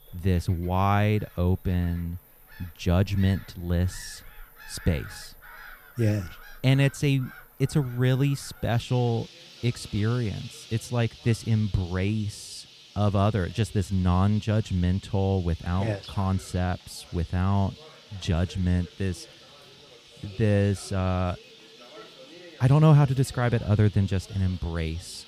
this wide open judgmentless space yes yeah. and it's a it's a really special experience. It's like this embrace of other, just this non-judgmental without yes. concepts, without judgment. This this uh I don't know how to describe it other than just an embrace